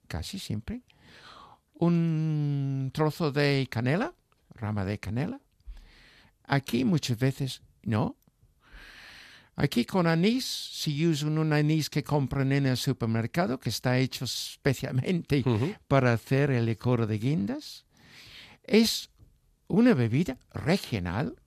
casi siempre, un trozo de canela, rama de canela. Aquí muchas veces no. Aquí con anís, si usan un anís que compran en el supermercado, que está hecho especialmente uh-huh. para hacer el licor de guindas, es una bebida regional.